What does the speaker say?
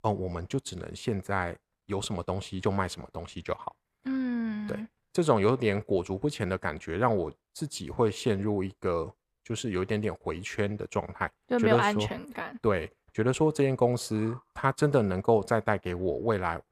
哦、呃，我们就只能现在有什么东西就卖什么东西就好。嗯，对，这种有点裹足不前的感觉，让我自己会陷入一个。就是有一点点回圈的状态，觉得说对，觉得说这间公司它真的能够再带给我未来